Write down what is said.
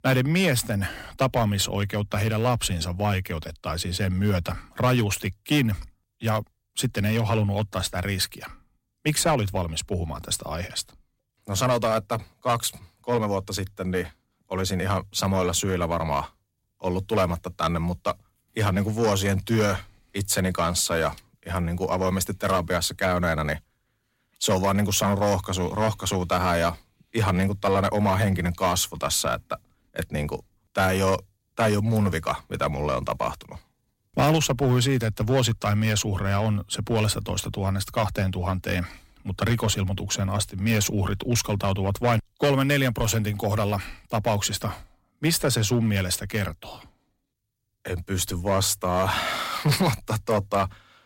näiden miesten tapaamisoikeutta heidän lapsiinsa vaikeutettaisiin sen myötä rajustikin ja sitten ei ole halunnut ottaa sitä riskiä. Miksi sä olit valmis puhumaan tästä aiheesta? No sanotaan, että kaksi, kolme vuotta sitten niin olisin ihan samoilla syillä varmaan ollut tulematta tänne, mutta ihan niin kuin vuosien työ itseni kanssa ja ihan niin kuin avoimesti terapiassa käyneenä, niin se on vaan niin kuin saanut rohkaisua rohkaisu tähän ja ihan niin kuin tällainen oma henkinen kasvu tässä, että että niinku, tämä, ei ole, mun vika, mitä mulle on tapahtunut. Mä alussa puhuin siitä, että vuosittain miesuhreja on se puolesta tuhannesta kahteen tuhanteen, mutta rikosilmoitukseen asti miesuhrit uskaltautuvat vain 3-4 prosentin kohdalla tapauksista. Mistä se sun mielestä kertoo? En pysty vastaa, mutta tota,